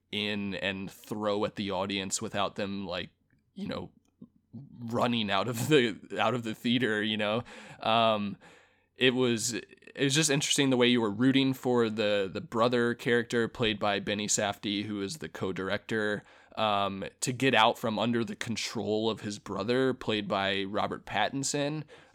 in and throw at the audience without them like you know running out of the out of the theater, you know. Um it was it was just interesting the way you were rooting for the the brother character played by Benny Safty, who is the co director, um, to get out from under the control of his brother, played by Robert Pattinson,